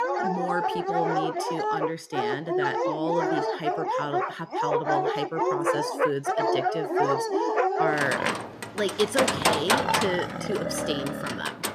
more people need to understand that all of these hyper pal- palatable hyper processed foods addictive foods are like it's okay to to abstain from them